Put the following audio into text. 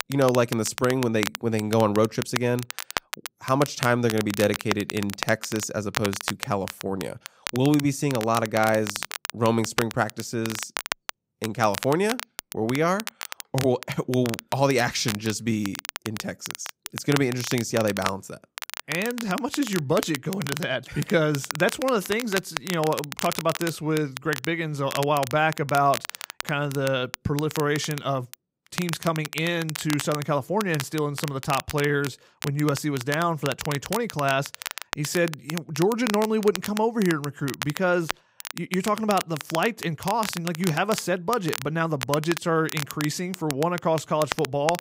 you know like in the spring when they when they can go on road trips again how much time they're going to be dedicated in texas as opposed to california will we be seeing a lot of guys roaming spring practices in california where we are or will, will all the action just be in texas it's going to be interesting to see how they balance that. And how much is your budget going to that? Because that's one of the things that's, you know, talked about this with Greg Biggins a, a while back about kind of the proliferation of teams coming into Southern California and stealing some of the top players when USC was down for that 2020 class. He said, you know, Georgia normally wouldn't come over here and recruit because you're talking about the flight and cost and like you have a set budget but now the budgets are increasing for one across college football